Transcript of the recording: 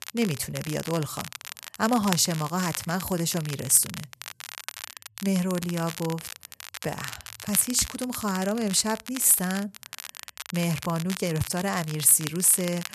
نمیتونه بیاد اول خان. اما هاشم آقا حتما خودشو میرسونه. مهرولیا گفت به پس هیچ کدوم خواهرام امشب نیستن؟ مهربانو گرفتار امیر سیروس